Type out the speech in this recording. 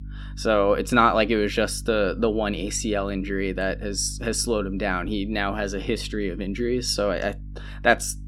so it's not like it was just the the one ACL injury that has, has slowed him down. He now has a history of injuries, so I, I, that's